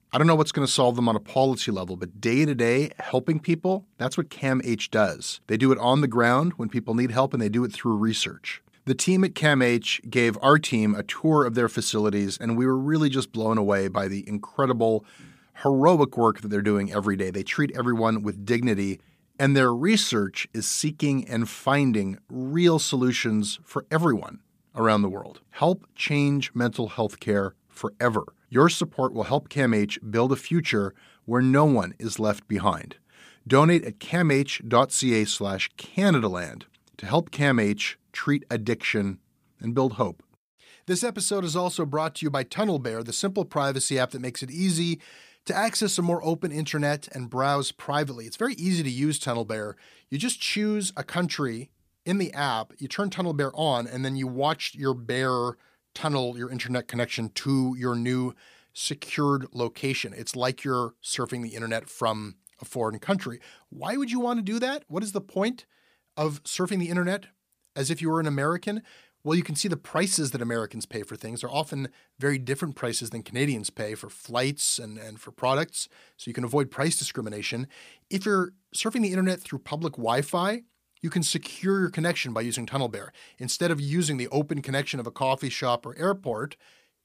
i don't know what's going to solve them on a policy level but day to day helping people that's what camh does they do it on the ground when people need help and they do it through research the team at camh gave our team a tour of their facilities and we were really just blown away by the incredible heroic work that they're doing every day. they treat everyone with dignity and their research is seeking and finding real solutions for everyone around the world. help change mental health care forever. your support will help camh build a future where no one is left behind. donate at camh.ca slash canadaland to help camh treat addiction and build hope. this episode is also brought to you by tunnel bear, the simple privacy app that makes it easy to access a more open internet and browse privately, it's very easy to use Tunnel Bear. You just choose a country in the app, you turn Tunnel Bear on, and then you watch your bear tunnel your internet connection to your new secured location. It's like you're surfing the internet from a foreign country. Why would you want to do that? What is the point of surfing the internet as if you were an American? Well, you can see the prices that Americans pay for things are often very different prices than Canadians pay for flights and, and for products. So you can avoid price discrimination. If you're surfing the internet through public Wi Fi, you can secure your connection by using Tunnel Bear. Instead of using the open connection of a coffee shop or airport,